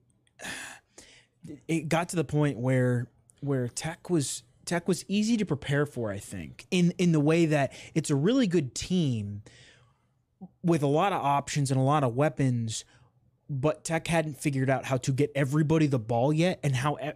It got to the point where where tech was tech was easy to prepare for, I think, in, in the way that it's a really good team with a lot of options and a lot of weapons, but tech hadn't figured out how to get everybody the ball yet and how